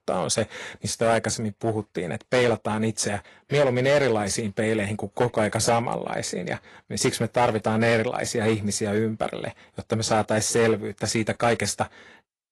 on se, mistä aikaisemmin puhuttiin, että peilataan itseä mieluummin erilaisiin peileihin kuin koko aika samanlaisiin. Ja siksi me tarvitaan erilaisia ihmisiä ympärille, jotta me saataisiin selvyyttä siitä kaikesta